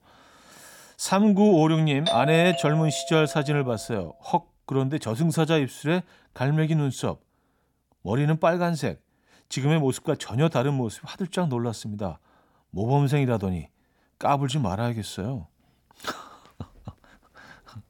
3956님, 아내의 젊은 시절 사진을 봤어요. 헉, 그런데 저승사자 입술에 갈매기 눈썹. 머리는 빨간색. 지금의 모습과 전혀 다른 모습이 화들짝 놀랐습니다. 모범생이라더니 까불지 말아야겠어요.